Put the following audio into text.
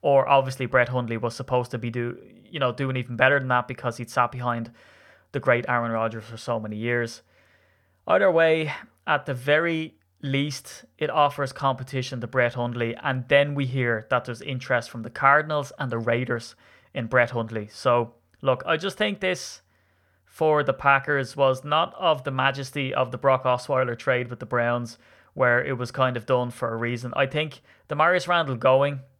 Or obviously Brett Hundley was supposed to be do you know doing even better than that because he'd sat behind the great Aaron Rodgers for so many years. Either way, at the very least, it offers competition to Brett Hundley, and then we hear that there's interest from the Cardinals and the Raiders in Brett Hundley. So look, I just think this for the Packers was not of the majesty of the Brock Osweiler trade with the Browns, where it was kind of done for a reason. I think Demarius Randall going,